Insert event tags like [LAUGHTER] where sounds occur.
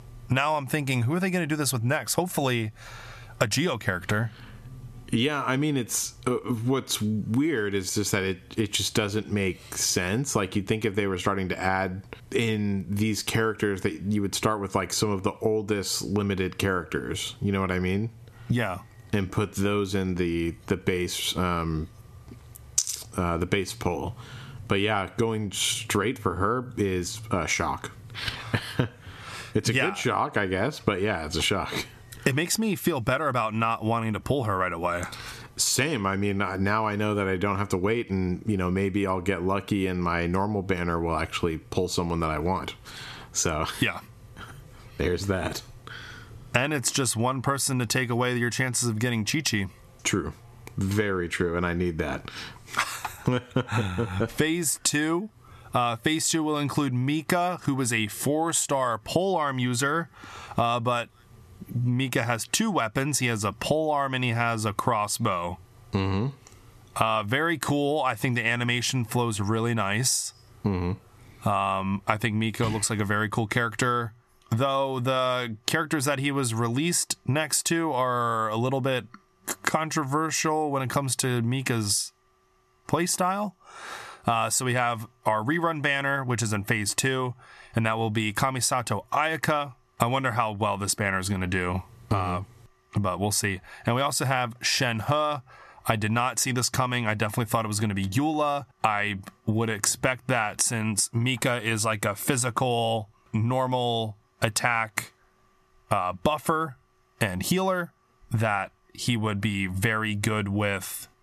now i'm thinking who are they going to do this with next hopefully a geo character yeah i mean it's what's weird is just that it it just doesn't make sense like you'd think if they were starting to add in these characters that you would start with like some of the oldest limited characters you know what i mean yeah and put those in the the base um uh, the base pole but yeah, going straight for her is a shock. [LAUGHS] it's a yeah. good shock, I guess, but yeah, it's a shock. It makes me feel better about not wanting to pull her right away. Same. I mean, now I know that I don't have to wait and, you know, maybe I'll get lucky and my normal banner will actually pull someone that I want. So yeah, there's that. And it's just one person to take away your chances of getting Chi Chi. True. Very true. And I need that. [LAUGHS] phase two. Uh, phase two will include Mika, who is a four-star pole arm user. Uh, but Mika has two weapons. He has a pole arm and he has a crossbow. Mm-hmm. Uh, very cool. I think the animation flows really nice. Mm-hmm. Um, I think Mika looks like a very cool character. Though the characters that he was released next to are a little bit controversial when it comes to Mika's. Play style. Uh, so we have our rerun banner, which is in phase two, and that will be Kamisato Ayaka. I wonder how well this banner is going to do, mm-hmm. uh, but we'll see. And we also have Shenhe. I did not see this coming. I definitely thought it was going to be Yula. I would expect that since Mika is like a physical, normal attack, uh, buffer, and healer, that he would be very good with.